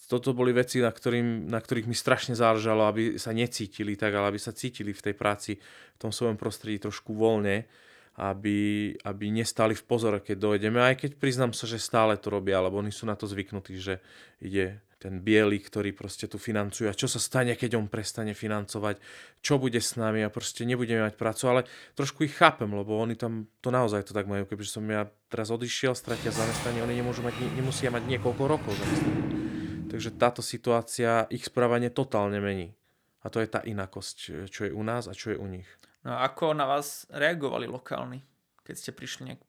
toto boli veci, na, ktorým, na ktorých mi strašne záležalo, aby sa necítili tak, ale aby sa cítili v tej práci, v tom svojom prostredí trošku voľne, aby, aby nestáli v pozore, keď dojedeme, aj keď priznam sa, že stále to robia, alebo oni sú na to zvyknutí, že ide ten biely, ktorý proste tu financuje. A čo sa stane, keď on prestane financovať? Čo bude s nami? A proste nebudeme mať prácu. Ale trošku ich chápem, lebo oni tam to naozaj to tak majú. Keby že som ja teraz odišiel, stratia zamestnanie, oni nemôžu mať, nemusia mať niekoľko rokov zamestnanie. Takže táto situácia ich správanie totálne mení. A to je tá inakosť, čo je u nás a čo je u nich. No a ako na vás reagovali lokálni? keď ste prišli nejak